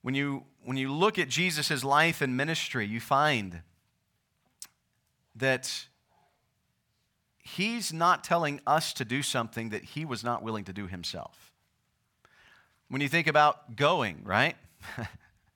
When you, when you look at Jesus' life and ministry, you find that he's not telling us to do something that he was not willing to do himself. When you think about going, right?